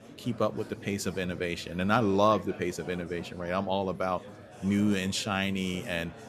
keep up with the pace of innovation. And I love the pace of innovation, right? I'm all about new and shiny and